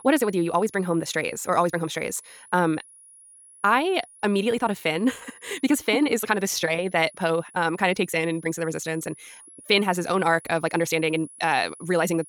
"What is it with you? You always bring home the strays, or always bring home strays." Um, I immediately thought of Finn because Finn is kind of the stray that Poe um, kind of takes in and brings to the resistance, and finn has his own arc of like understanding and uh, realizing that